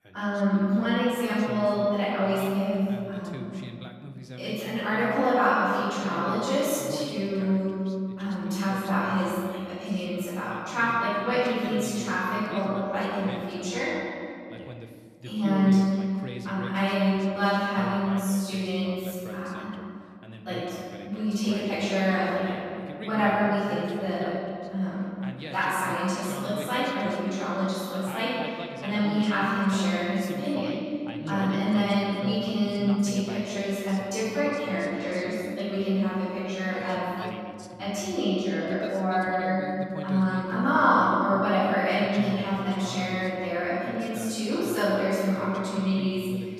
one example that i always give um, it's an article about a futurologist who... Um, talks about his like opinions about traffic like what he thinks traffic will look like in the future and um, i love having students uh, like we take a picture of like an whatever we think the um, that scientist looks like or the futurologist looks like and then we have him share his opinion um, and then we can take pictures of different characters like we can have a picture of a teenager or um, a mom or whatever and we can have them share their opinions too so there's some opportunities